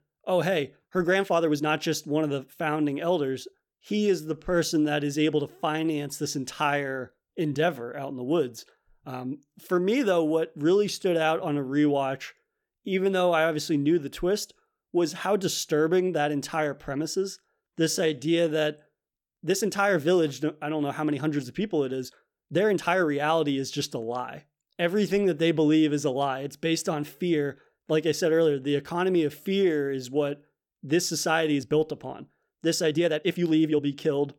Oh, hey, her grandfather was not just one of the founding elders. He is the person that is able to finance this entire endeavor out in the woods. Um, for me, though, what really stood out on a rewatch, even though I obviously knew the twist, was how disturbing that entire premise is. This idea that this entire village, I don't know how many hundreds of people it is, their entire reality is just a lie. Everything that they believe is a lie, it's based on fear. Like I said earlier, the economy of fear is what this society is built upon. This idea that if you leave, you'll be killed.